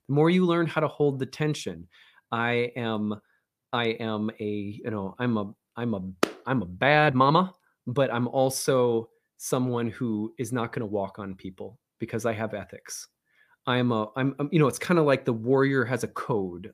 the more you learn how to hold the tension i am i am a you know i'm a i'm a i'm a bad mama but i'm also someone who is not going to walk on people because i have ethics I am a I'm you know it's kind of like the warrior has a code